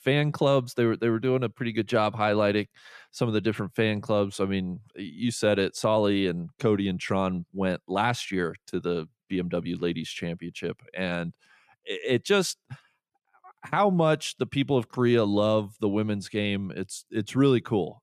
fan clubs. They were they were doing a pretty good job highlighting some of the different fan clubs. I mean, you said it. Solly and Cody and Tron went last year to the BMW Ladies Championship, and it just how much the people of Korea love the women's game. It's it's really cool.